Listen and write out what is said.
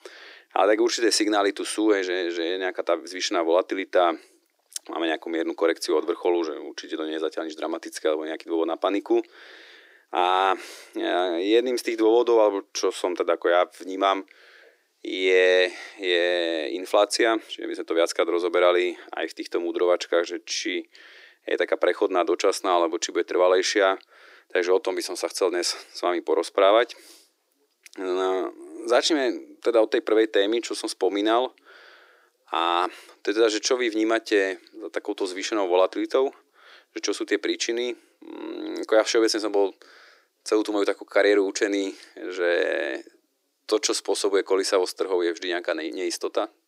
Ale tak určité signály tu sú, že, že je nejaká tá zvyšená volatilita, máme nejakú miernu korekciu od vrcholu, že určite to nie je zatiaľ nič dramatické alebo nejaký dôvod na paniku. A jedným z tých dôvodov, alebo čo som teda ako ja vnímam, je, je inflácia. Čiže my sme to viackrát rozoberali aj v týchto mudrovačkách, že či je taká prechodná, dočasná, alebo či bude trvalejšia. Takže o tom by som sa chcel dnes s vami porozprávať. No, začneme teda od tej prvej témy, čo som spomínal. A to je teda, že čo vy vnímate za takouto zvýšenou volatilitou? Že čo sú tie príčiny? Mm, ako ja všeobecne som bol celú tú moju takú kariéru učený, že to, čo spôsobuje kolísavosť trhov, je vždy nejaká neistota.